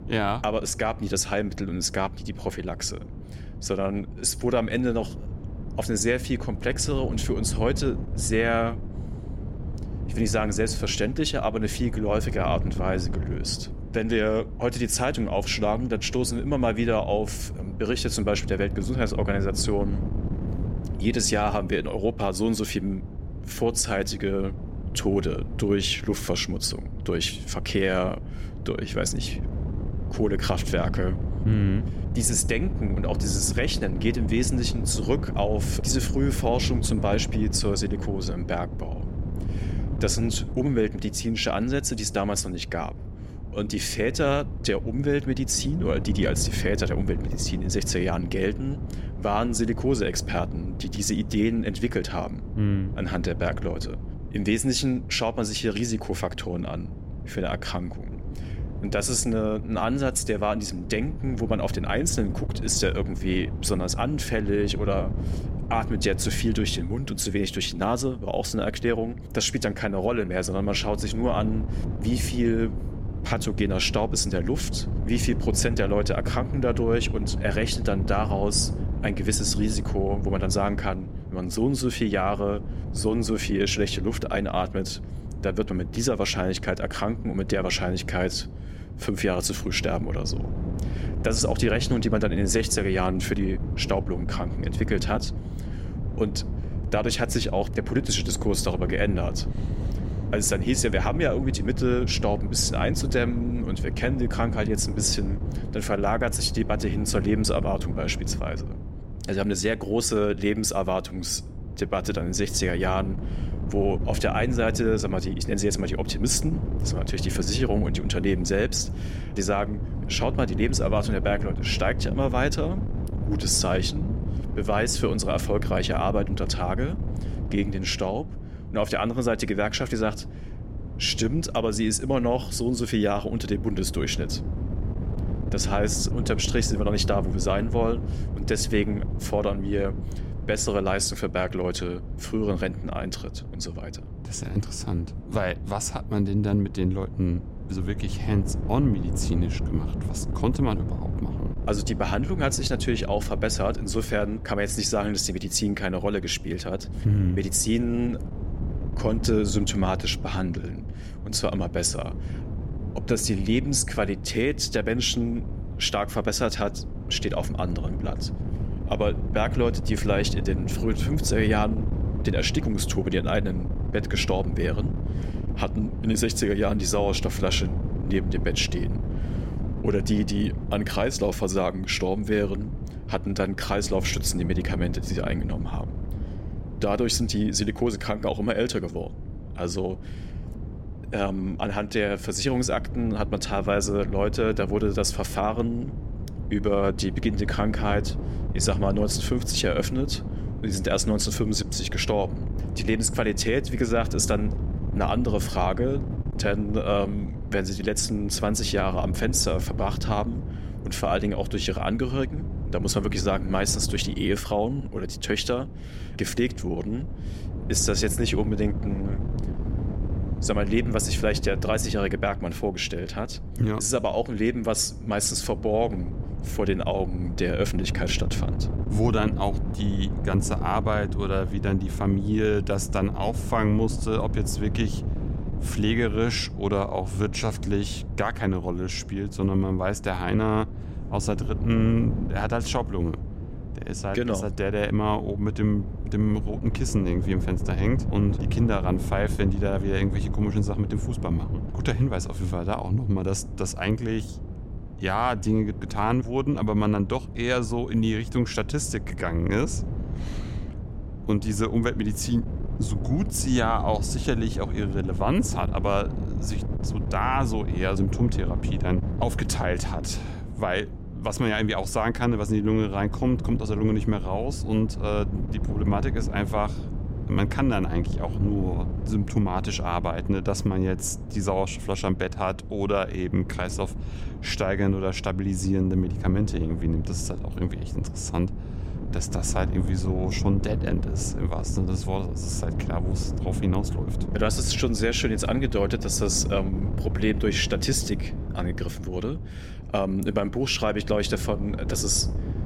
ja. aber es gab nie das Heilmittel und es gab nie die Prophylaxe. Sondern es wurde am Ende noch auf eine sehr viel komplexere und für uns heute sehr ich will nicht sagen selbstverständliche, aber eine viel geläufige Art und Weise gelöst. Wenn wir heute die Zeitung aufschlagen, dann stoßen wir immer mal wieder auf Berichte zum Beispiel der Weltgesundheitsorganisation. Jedes Jahr haben wir in Europa so und so viele vorzeitige Tode durch Luftverschmutzung, durch Verkehr, durch, ich weiß nicht, Kohlekraftwerke. Mhm. Dieses Denken und auch dieses Rechnen geht im Wesentlichen zurück auf diese frühe Forschung zum Beispiel zur Silikose im Bergbau. Das sind umweltmedizinische Ansätze, die es damals noch nicht gab. Und die Väter der Umweltmedizin oder die, die als die Väter der Umweltmedizin in den 60er Jahren gelten, waren Silikose-Experten, die diese Ideen entwickelt haben, mhm. anhand der Bergleute. Im Wesentlichen schaut man sich hier Risikofaktoren an für eine Erkrankung. Und das ist eine, ein Ansatz, der war in diesem Denken, wo man auf den Einzelnen guckt, ist der irgendwie besonders anfällig oder atmet ja zu viel durch den Mund und zu wenig durch die Nase, war auch so eine Erklärung. Das spielt dann keine Rolle mehr, sondern man schaut sich nur an, wie viel pathogener Staub ist in der Luft, wie viel Prozent der Leute erkranken dadurch und errechnet dann daraus ein gewisses Risiko, wo man dann sagen kann, wenn man so und so viele Jahre so und so viel schlechte Luft einatmet, dann wird man mit dieser Wahrscheinlichkeit erkranken und mit der Wahrscheinlichkeit fünf Jahre zu früh sterben oder so. Das ist auch die Rechnung, die man dann in den 60er Jahren für die Staublungenkranken entwickelt hat. Und dadurch hat sich auch der politische Diskurs darüber geändert. Also es dann hieß ja, wir haben ja irgendwie die Mittel, Staub ein bisschen einzudämmen und wir kennen die Krankheit jetzt ein bisschen. Dann verlagert sich die Debatte hin zur Lebenserwartung beispielsweise. Also wir haben eine sehr große Lebenserwartungsdebatte dann in den 60er Jahren, wo auf der einen Seite, sagen wir, ich nenne sie jetzt mal die Optimisten, das waren natürlich die Versicherungen und die Unternehmen selbst, die sagen, schaut mal, die Lebenserwartung der Bergleute steigt ja immer weiter. Gutes Zeichen, Beweis für unsere erfolgreiche Arbeit unter Tage gegen den Staub. Und auf der anderen Seite die Gewerkschaft, die sagt, stimmt, aber sie ist immer noch so und so viele Jahre unter dem Bundesdurchschnitt. Das heißt, unterm Strich sind wir noch nicht da, wo wir sein wollen. Und deswegen fordern wir bessere Leistung für Bergleute, früheren Renteneintritt und so weiter. Das ist ja interessant. Weil was hat man denn dann mit den Leuten? so wirklich hands-on medizinisch gemacht. Was konnte man überhaupt machen? Also die Behandlung hat sich natürlich auch verbessert. Insofern kann man jetzt nicht sagen, dass die Medizin keine Rolle gespielt hat. Hm. Medizin konnte symptomatisch behandeln. Und zwar immer besser. Ob das die Lebensqualität der Menschen stark verbessert hat, steht auf einem anderen Blatt. Hm. Aber Bergleute, die vielleicht in den frühen 50er-Jahren den Erstickungstoben, die in einem Bett gestorben wären, Hatten in den 60er Jahren die Sauerstoffflasche neben dem Bett stehen. Oder die, die an Kreislaufversagen gestorben wären, hatten dann Kreislaufstützen, die Medikamente, die sie eingenommen haben. Dadurch sind die Silikosekranken auch immer älter geworden. Also ähm, anhand der Versicherungsakten hat man teilweise Leute, da wurde das Verfahren über die beginnende Krankheit, ich sag mal, 1950 eröffnet und die sind erst 1975 gestorben. Die Lebensqualität, wie gesagt, ist dann. Eine andere Frage, denn ähm, wenn sie die letzten 20 Jahre am Fenster verbracht haben und vor allen Dingen auch durch ihre Angehörigen, und da muss man wirklich sagen, meistens durch die Ehefrauen oder die Töchter gepflegt wurden, ist das jetzt nicht unbedingt ein mal, Leben, was sich vielleicht der 30-jährige Bergmann vorgestellt hat. Ja. Es ist aber auch ein Leben, was meistens verborgen vor den Augen der Öffentlichkeit stattfand. Wo dann auch die ganze Arbeit oder wie dann die Familie das dann auffangen musste, ob jetzt wirklich pflegerisch oder auch wirtschaftlich gar keine Rolle spielt, sondern man weiß, der Heiner aus der Dritten, der hat halt Schauplunge. Der ist halt, genau. ist halt der, der immer oben mit dem, mit dem roten Kissen irgendwie im Fenster hängt und die Kinder ranpfeift, wenn die da wieder irgendwelche komischen Sachen mit dem Fußball machen. Guter Hinweis auf jeden Fall da auch nochmal, dass das eigentlich... Ja, Dinge getan wurden, aber man dann doch eher so in die Richtung Statistik gegangen ist. Und diese Umweltmedizin, so gut sie ja auch sicherlich auch ihre Relevanz hat, aber sich so da so eher Symptomtherapie dann aufgeteilt hat. Weil was man ja irgendwie auch sagen kann, was in die Lunge reinkommt, kommt aus der Lunge nicht mehr raus. Und äh, die Problematik ist einfach. Man kann dann eigentlich auch nur symptomatisch arbeiten, ne, dass man jetzt die Sauerstoffflasche am Bett hat oder eben kreislaufsteigernde oder stabilisierende Medikamente irgendwie nimmt. Das ist halt auch irgendwie echt interessant, dass das halt irgendwie so schon ein Dead End ist im wahrsten Sinne des Wortes. Es ist halt klar, wo es drauf hinausläuft. Ja, du hast es schon sehr schön jetzt angedeutet, dass das ähm, Problem durch Statistik angegriffen wurde. In ähm, meinem Buch schreibe ich, glaube ich, davon, dass es